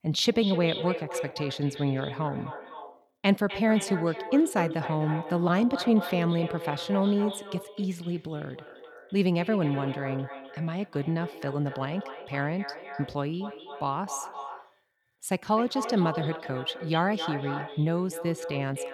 and chipping away at work expectations when you're at home. And for parents who work inside the home, the line between family and professional needs gets easily blurred, leaving everyone wondering Am I a good enough fill in the blank parent, employee, boss? Psychologist and motherhood coach, Yara Heery, knows this dance